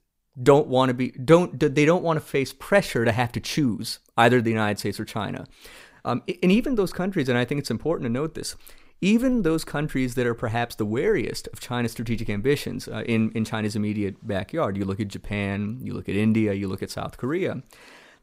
don't want to be don't, they don't want to face pressure to have to choose either the United States or China. Um, and even those countries, and I think it's important to note this, even those countries that are perhaps the wariest of China's strategic ambitions uh, in, in China's immediate backyard, you look at Japan, you look at India, you look at South Korea